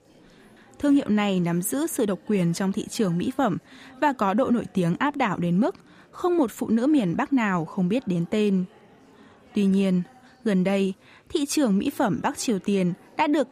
Thương hiệu này nắm giữ sự độc quyền trong thị trường mỹ phẩm và có độ nổi tiếng áp đảo đến mức không một phụ nữ miền Bắc nào không biết đến tên. Tuy nhiên, gần đây, thị trường mỹ phẩm Bắc Triều Tiên đã được